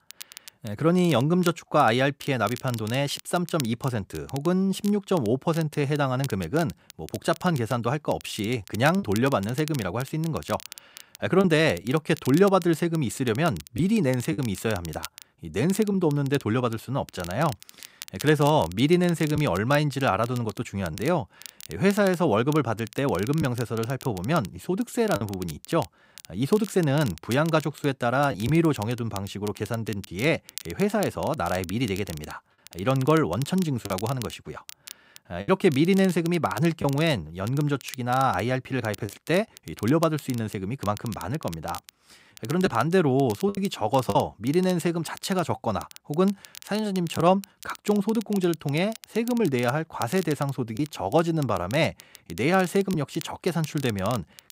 예, 그러니 연금저축과 IRP에 납입한 돈의 13.2% 혹은 16.5%에 해당하는 금액은 뭐 복잡한 계산도 할거 없이 그냥 돌려받는 세금이라고 할수 있는 거죠. 그런데 이렇게 돌려받을 세금이 있으려면 미리 낸 세금이 있어야 합니다. 낸 세금도 없는데 돌려받을 수는 없잖아요. 그래서 미리 낸 세금이 얼마인지를 알아두는 것도 중요한데요. 회사에서 월급을 받을 때 월급명세서를 살펴보면 소득세라는 부분이 있죠. 이 소득세는 부양가족수에 따라 임의로 정해둔 방식으로 계산된 뒤에 회사에서 나라에 미리 내게 됩니다. 이런 걸 원천징수라고 하는 것이고요. 이렇게 미리 낸 세금이 많을 경우엔 연금저축이나 IRP를 가입했을 때 돌려받을 수 있는 세금이 그만큼 많을 겁니다. 그런데 반대로 소득이 적어서 미리 낸 세금 자체가 적거나 혹은 사연자님처럼 각종 소득공제를 통해 세금을 내야 할 과세 대상 소득이 적어지는 바람에 내야 할 세금 역시 적게 산출되면